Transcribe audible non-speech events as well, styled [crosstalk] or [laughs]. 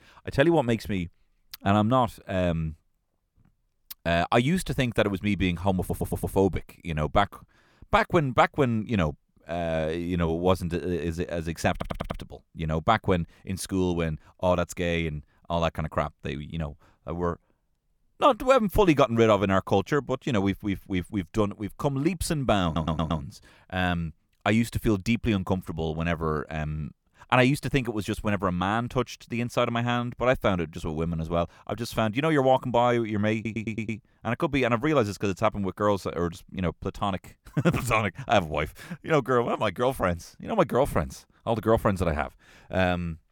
I tell you what makes me. And I'm not. Um, uh, I used to think that it was me being homophobic, you know, back, back when, back when, you know, uh, you know, it wasn't as, as acceptable, you know, back when in school, when oh, that's gay and all that kind of crap. They, you know, were not. We haven't fully gotten rid of in our culture, but you know, we've we've we've we've done. We've come leaps and bounds. Um, I used to feel deeply uncomfortable whenever um. And I used to think it was just whenever a man touched the inside of my hand, but I found it just with women as well. I've just found, you know, you are walking by, you your mate, and it could be, and I've realised this because it's happened with girls or just you know platonic, [laughs] platonic. I have a wife, you know, girl, I have my girlfriends, you know, my girlfriends, all the girlfriends that I have. Um,